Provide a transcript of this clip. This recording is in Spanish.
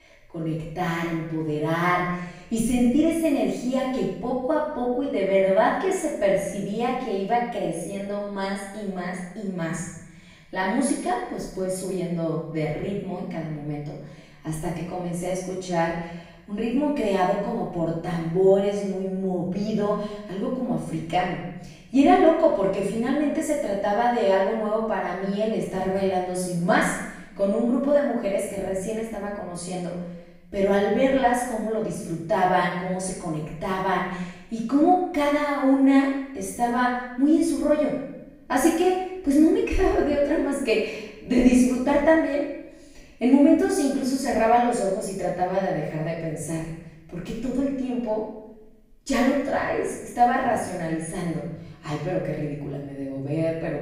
conectar, empoderar y sentir esa energía que poco a poco y de verdad que se percibía que iba creciendo más y más y más. La música pues fue subiendo de ritmo en cada momento hasta que comencé a escuchar un ritmo creado como por tambores, muy movido, algo como africano. Y era loco, porque finalmente se trataba de algo nuevo para mí el estar bailando sin más con un grupo de mujeres que recién estaba conociendo, pero al verlas cómo lo disfrutaban, cómo se conectaban y cómo cada una estaba muy en su rollo. Así que, pues no me quedaba de otra más que de disfrutar también. En momentos incluso cerraba los ojos y trataba de dejar de pensar, porque todo el tiempo ya lo traes, estaba racionalizando. Ay, pero qué ridícula me debo ver, pero